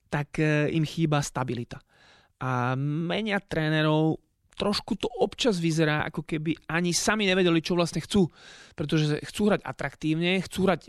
tak im chýba stabilita. A menia trénerov trošku to občas vyzerá, ako keby ani sami nevedeli, čo vlastne chcú. Pretože chcú hrať atraktívne, chcú hrať